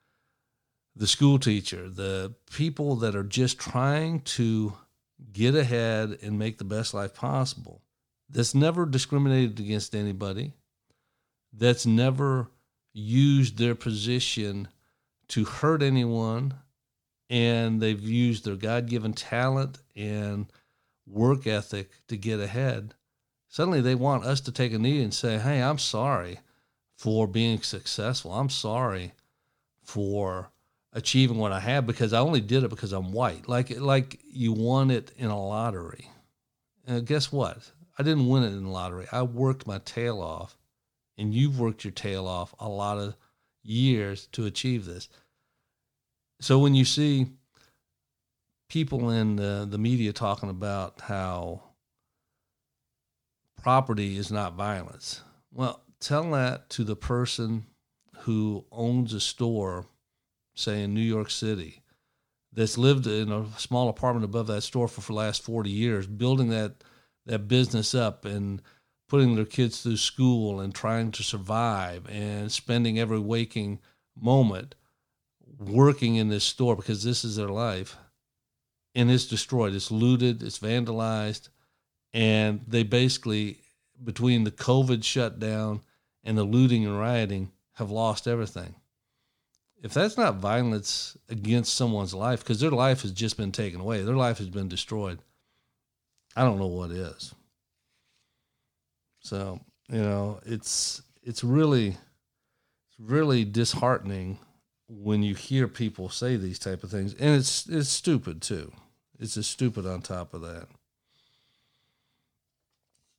the school teacher, the people that are just trying to get ahead and make the best life possible that's never discriminated against anybody that's never used their position to hurt anyone and they've used their God given talent and work ethic to get ahead. Suddenly they want us to take a knee and say, Hey, I'm sorry for being successful. I'm sorry for achieving what I have because I only did it because I'm white. Like, like you won it in a lottery. And guess what? I didn't win it in the lottery. I worked my tail off, and you've worked your tail off a lot of years to achieve this. So, when you see people in the, the media talking about how property is not violence, well, tell that to the person who owns a store, say in New York City, that's lived in a small apartment above that store for, for the last 40 years, building that. That business up and putting their kids through school and trying to survive and spending every waking moment working in this store because this is their life. And it's destroyed. It's looted. It's vandalized. And they basically, between the COVID shutdown and the looting and rioting, have lost everything. If that's not violence against someone's life, because their life has just been taken away, their life has been destroyed. I don't know what is. So you know, it's it's really, it's really disheartening when you hear people say these type of things, and it's it's stupid too. It's just stupid on top of that.